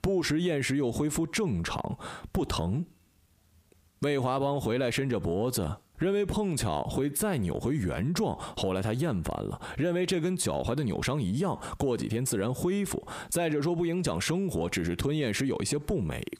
不时咽时又恢复正常，不疼。魏华邦回来，伸着脖子，认为碰巧会再扭回原状。后来他厌烦了，认为这跟脚踝的扭伤一样，过几天自然恢复。再者说，不影响生活，只是吞咽时有一些不美